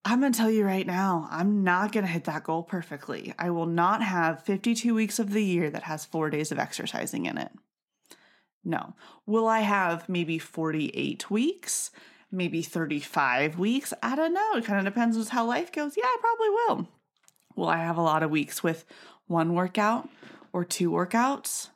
I'm going to tell you right now, I'm not going to hit that goal perfectly. I will not have 52 weeks of the year that has 4 days of exercising in it. No. Will I have maybe 48 weeks? Maybe thirty-five weeks. I don't know. It kind of depends on how life goes. Yeah, I probably will. Will I have a lot of weeks with one workout, or two workouts,